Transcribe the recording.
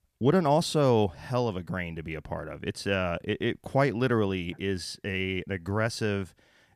What an also hell of a grain to be a part of. It's uh it, it quite literally is a an aggressive